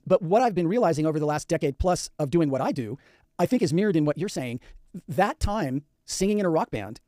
But what I've been realizing over the last decade plus of doing what I do, I think is mirrored in what you're saying. That time singing in a rock band